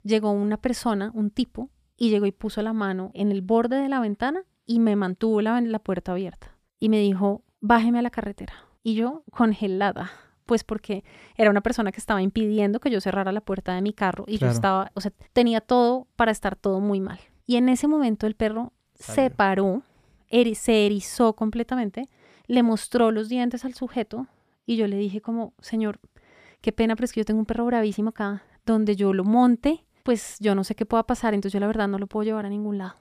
llegó una persona, un tipo, y llegó y puso la mano en el borde de la ventana y me mantuvo la, en la puerta abierta. Y me dijo, bájeme a la carretera. Y yo, congelada, pues porque era una persona que estaba impidiendo que yo cerrara la puerta de mi carro. Y claro. yo estaba, o sea, tenía todo para estar todo muy mal. Y en ese momento el perro se paró, eri- se erizó completamente, le mostró los dientes al sujeto y yo le dije como, señor, qué pena, pero es que yo tengo un perro bravísimo acá, donde yo lo monte, pues yo no sé qué pueda pasar, entonces yo la verdad no lo puedo llevar a ningún